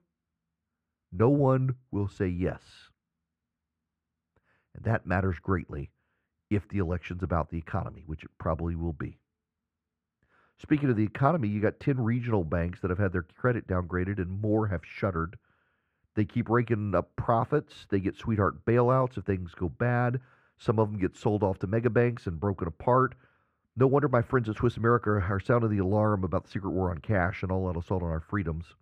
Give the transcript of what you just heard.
No one will say yes, and that matters greatly if the election's about the economy, which it probably will be. Speaking of the economy, you got ten regional banks that have had their credit downgraded, and more have shuttered. They keep raking up profits; they get sweetheart bailouts if things go bad. Some of them get sold off to mega banks and broken apart. No wonder my friends at Swiss America are sounding the alarm about the secret war on cash and all that assault on our freedoms.